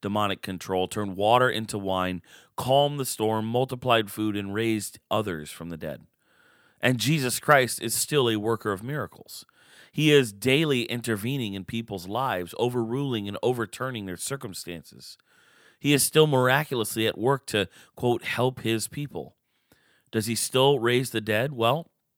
demonic control, turned water into wine, calmed the storm, multiplied food, and raised others from the dead. And Jesus Christ is still a worker of miracles. He is daily intervening in people's lives, overruling and overturning their circumstances. He is still miraculously at work to, quote, help his people. Does he still raise the dead? Well,